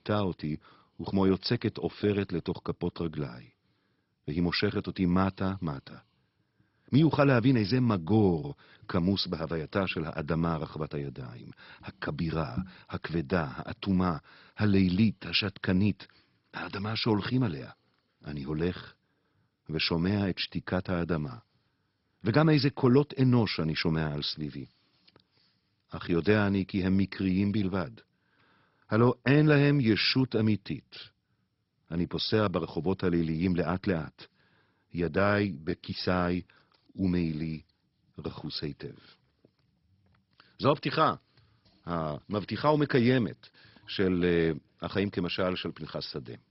אותי, וכמו יוצקת עופרת לתוך כפות רגליי. והיא מושכת אותי מטה, מטה. מי יוכל להבין איזה מגור כמוס בהווייתה של האדמה רחבת הידיים, הכבירה, הכבדה, האטומה, הלילית, השתקנית, האדמה שהולכים עליה. אני הולך ושומע את שתיקת האדמה, וגם איזה קולות אנוש אני שומע על סביבי. אך יודע אני כי הם מקריים בלבד. הלא אין להם ישות אמיתית. אני פוסע ברחובות הליליים לאט-לאט, ידיי בכיסיי ומעילי רכוש היטב. זו הפתיחה, המבטיחה ומקיימת של החיים כמשל של פניכס שדה.